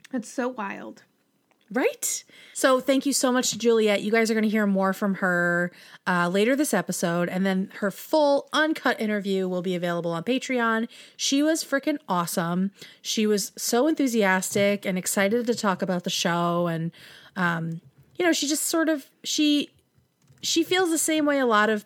That's so wild. Right? So, thank you so much to Juliet. You guys are going to hear more from her uh, later this episode. And then her full uncut interview will be available on Patreon. She was freaking awesome. She was so enthusiastic and excited to talk about the show. And, um, you know, she just sort of, she, she feels the same way a lot of